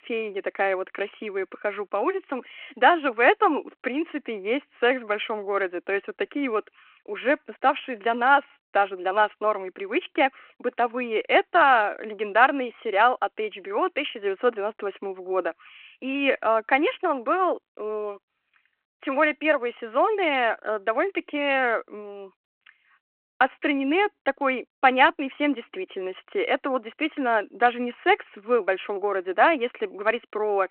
такая вот красивая, похожу по улицам. Даже в этом, в принципе, есть секс в большом городе. То есть вот такие вот уже поставшие для нас, даже для нас нормы и привычки, бытовые, это легендарный сериал от HBO 1998 года. И, конечно, он был, тем более первые сезоны, довольно-таки отстранены от такой понятной всем действительности. Это вот действительно даже не секс в большом городе, да, если говорить про э,